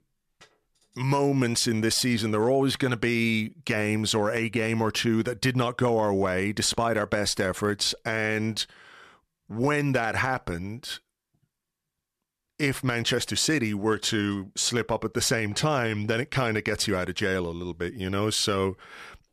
moments in this season, there were always going to be games or a game or two that did not go our way despite our best efforts. And when that happened, if Manchester City were to slip up at the same time, then it kind of gets you out of jail a little bit, you know? So.